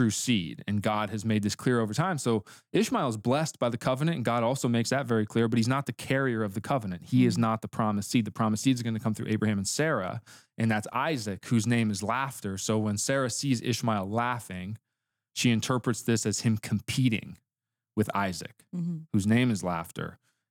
seed. And God has made this clear over time. So Ishmael is blessed by the covenant, and God also makes that very clear, but he's not the carrier of the covenant. He mm-hmm. is not the promised seed. The promised seed is going to come through Abraham and Sarah, and that's Isaac, whose name is laughter. So when Sarah sees Ishmael laughing, she interprets this as him competing with Isaac, mm-hmm. whose name is laughter,